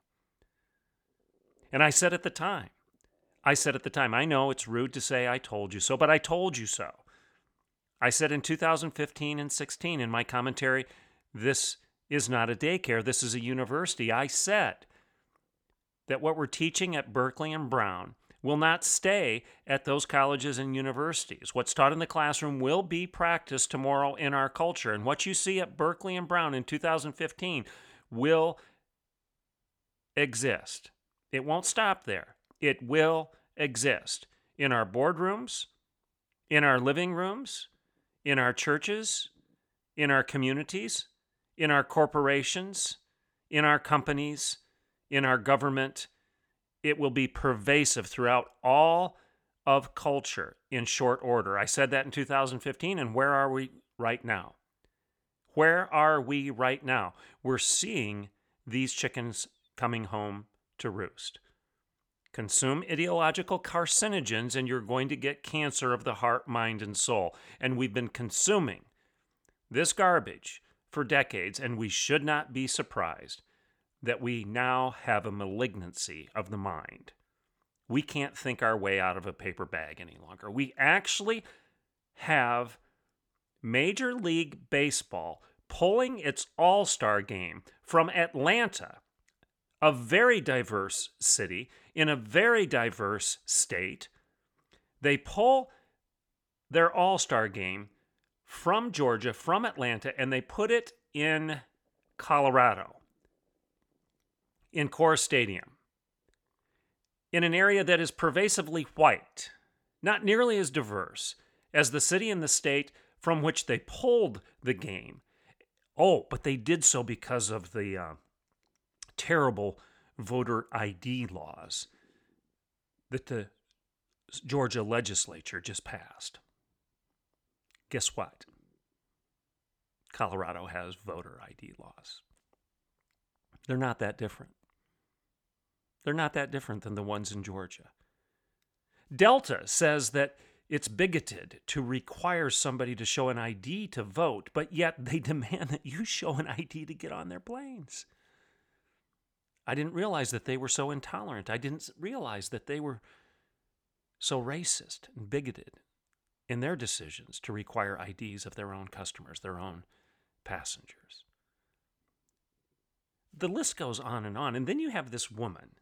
And I said at the time, I said at the time, I know it's rude to say I told you so, but I told you so. I said in 2015 and 16 in my commentary, this is not a daycare, this is a university. I said that what we're teaching at Berkeley and Brown will not stay at those colleges and universities. What's taught in the classroom will be practiced tomorrow in our culture. And what you see at Berkeley and Brown in 2015 will exist. It won't stop there. It will exist in our boardrooms, in our living rooms, in our churches, in our communities, in our corporations, in our companies, in our government. It will be pervasive throughout all of culture in short order. I said that in 2015, and where are we right now? Where are we right now? We're seeing these chickens coming home. To roost. Consume ideological carcinogens, and you're going to get cancer of the heart, mind, and soul. And we've been consuming this garbage for decades, and we should not be surprised that we now have a malignancy of the mind. We can't think our way out of a paper bag any longer. We actually have Major League Baseball pulling its all-star game from Atlanta a very diverse city in a very diverse state, they pull their All-Star game from Georgia, from Atlanta, and they put it in Colorado, in Core Stadium, in an area that is pervasively white, not nearly as diverse as the city and the state from which they pulled the game. Oh, but they did so because of the... Uh, Terrible voter ID laws that the Georgia legislature just passed. Guess what? Colorado has voter ID laws. They're not that different. They're not that different than the ones in Georgia. Delta says that it's bigoted to require somebody to show an ID to vote, but yet they demand that you show an ID to get on their planes. I didn't realize that they were so intolerant. I didn't realize that they were so racist and bigoted in their decisions to require IDs of their own customers, their own passengers. The list goes on and on. And then you have this woman,